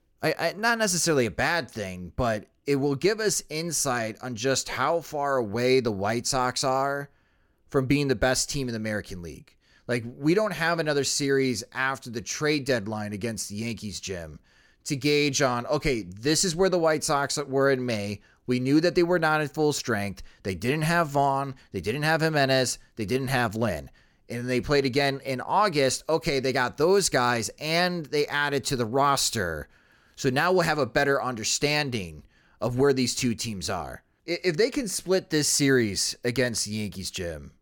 I, I, not necessarily a bad thing, but it will give us insight on just how far away the White Sox are from being the best team in the American League. Like we don't have another series after the trade deadline against the Yankees, Jim, to gauge on. Okay, this is where the White Sox were in May. We knew that they were not at full strength. They didn't have Vaughn. They didn't have Jimenez. They didn't have Lynn. And they played again in August. Okay, they got those guys and they added to the roster. So now we'll have a better understanding of where these two teams are. If they can split this series against the Yankees, Jim,